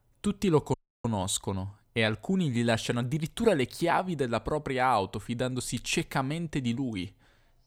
Tutti lo conoscono e alcuni gli lasciano addirittura le chiavi della propria auto fidandosi ciecamente di lui.